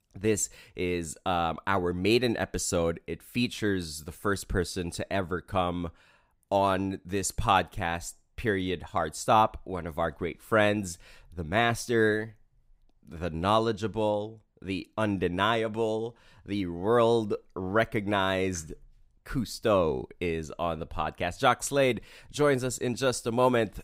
This is um, our maiden episode, it features the first person to ever come. On this podcast, period, hard stop. One of our great friends, the master, the knowledgeable, the undeniable, the world recognized Cousteau is on the podcast. Jock Slade joins us in just a moment.